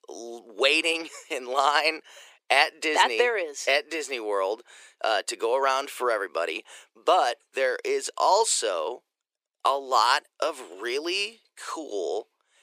waiting in line at disney that there is at disney world uh, to go around for everybody but there is also a lot of really cool like and